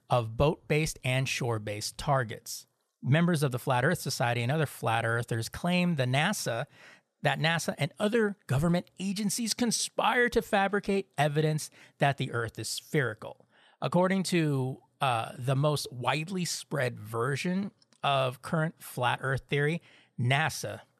of boat-based and shore-based targets. Members of the Flat Earth Society and other Flat Earthers claim the NASA, that NASA and other government agencies conspire to fabricate evidence that the Earth is spherical. According to uh, the most widely spread version, of current flat earth theory nasa